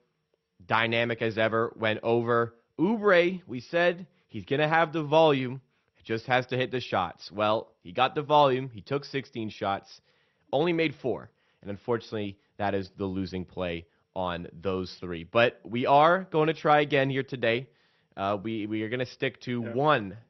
dynamic as ever, went over. Ubre, we said he's gonna have the volume, he just has to hit the shots. Well, he got the volume, he took 16 shots, only made four. And unfortunately, that is the losing play on those three. But we are going to try again here today. Uh, we we are going to stick to yeah. one